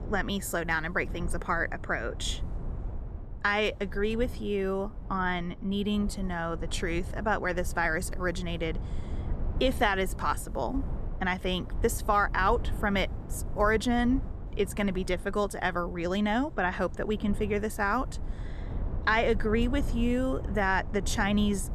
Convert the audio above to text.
let me slow down and break things apart approach, I agree with you on needing to know the truth about where this virus originated, if that is possible. And I think this far out from its origin, it's going to be difficult to ever really know, but I hope that we can figure this out. I agree with you that the Chinese